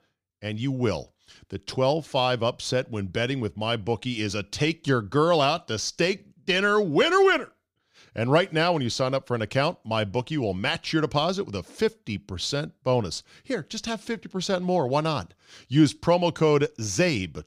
and you will. The twelve-five upset when betting with my bookie is a take your girl out to stake dinner winner winner and right now when you sign up for an account my Bookie will match your deposit with a 50% bonus here just have 50% more why not use promo code zabe